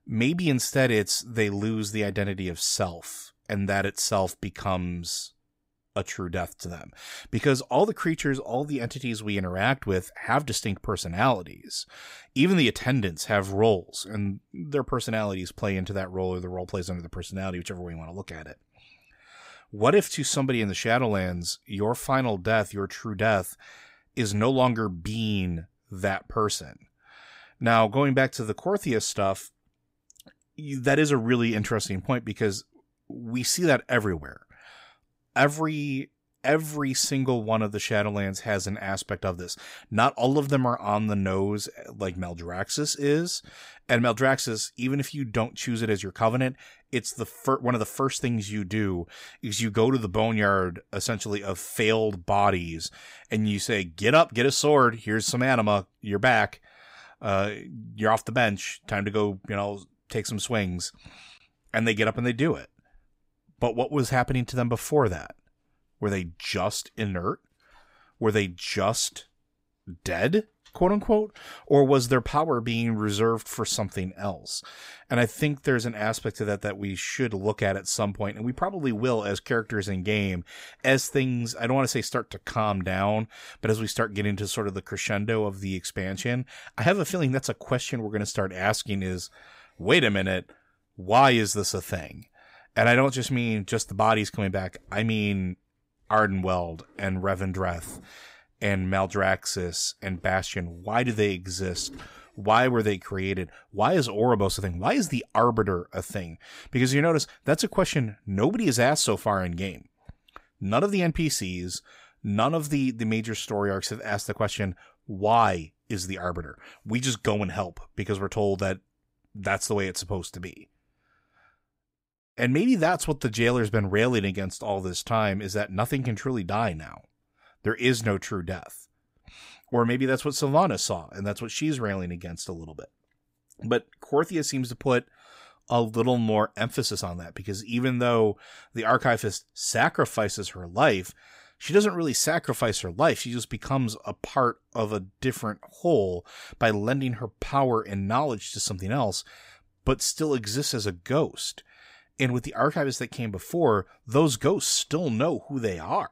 Maybe instead it's they lose the identity of self and that itself becomes a true death to them because all the creatures, all the entities we interact with have distinct personalities. Even the attendants have roles and their personalities play into that role or the role plays under the personality, whichever way you want to look at it. What if to somebody in the Shadowlands, your final death, your true death is no longer being that person? Now going back to the Corthia stuff. That is a really interesting point because we see that everywhere. Every every single one of the Shadowlands has an aspect of this. Not all of them are on the nose like Meldraxus is, and Meldraxus, even if you don't choose it as your covenant, it's the fir- one of the first things you do is you go to the boneyard, essentially of failed bodies, and you say, "Get up, get a sword. Here's some anima. You're back. Uh, you're off the bench. Time to go. You know." take some swings and they get up and they do it. but what was happening to them before that? were they just inert? were they just dead, quote-unquote? or was their power being reserved for something else? and i think there's an aspect to that that we should look at at some point, and we probably will as characters in game, as things, i don't want to say start to calm down, but as we start getting to sort of the crescendo of the expansion, i have a feeling that's a question we're going to start asking is, Wait a minute. Why is this a thing? And I don't just mean just the bodies coming back. I mean Ardenweld and Revendreth and Maldraxis and Bastion. Why do they exist? Why were they created? Why is Oribos a thing? Why is the Arbiter a thing? Because you notice that's a question nobody has asked so far in game. None of the NPCs, none of the, the major story arcs have asked the question, why is the Arbiter? We just go and help because we're told that that's the way it's supposed to be and maybe that's what the jailer's been railing against all this time is that nothing can truly die now there is no true death or maybe that's what silvana saw and that's what she's railing against a little bit but korthia seems to put a little more emphasis on that because even though the archivist sacrifices her life she doesn't really sacrifice her life. She just becomes a part of a different whole by lending her power and knowledge to something else, but still exists as a ghost. And with the archivist that came before, those ghosts still know who they